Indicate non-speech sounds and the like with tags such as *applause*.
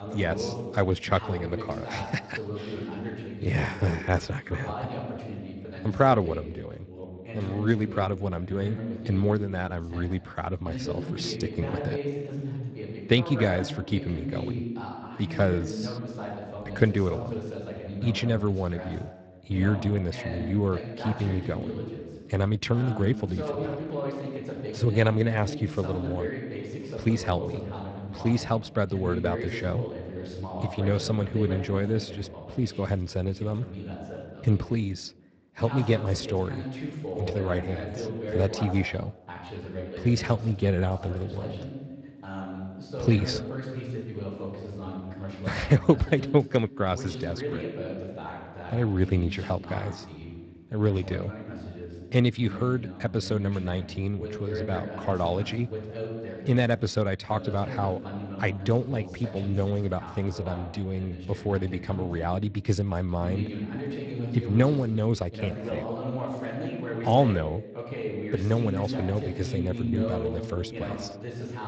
yes, I was chuckling in the car. *laughs* yeah, that's not going to happen. I'm proud of what I'm doing. I'm really proud of what I'm doing. And more than that, I'm really proud of myself for sticking with it. Thank you guys for keeping me going. Because I couldn't do it alone. Each and every one of you, you're doing this for me. You are keeping me going. And I'm eternally grateful to you for that. So, again, I'm going to ask you for a little more. Please help me. Please help spread the word about this show. If you know someone who would enjoy this, just please go ahead and send it to them. And please help me get my story into the right hands for that TV show. Please help me get it out there to the world. Please. I hope I don't come across as desperate, but I really need your help, guys. I really do. And if you heard episode number 19, which was about cardology, in that episode, I talked about how I don't like people knowing about things that I'm doing before they become a reality because, in my mind, if no one knows, I can't fail. I'll know, but no one else would know because they never knew about it in the first place.